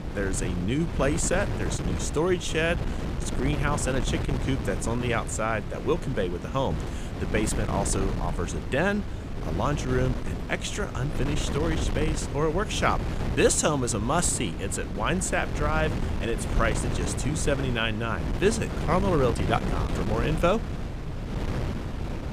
there's a new play set there's a new storage shed there's greenhouse and a chicken coop that's on the outside that will convey with the home the basement also offers a den a laundry room, an extra unfinished storage space, or a workshop. This home is a must-see. It's at Winesap Drive, and it's priced at just $279.9. Visit carlmillerrealty.com for more info.